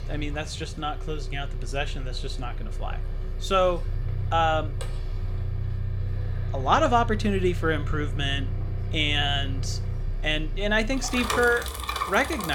I mean, that's just not closing out the possession. That's just not going to fly. So, um, a lot of opportunity for improvement, and and and I think Steve Kerr